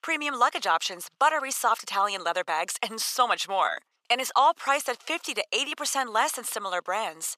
premium luggage options, buttery soft Italian leather bags, and so much more. And is all priced at 50 to 80% less than similar brands.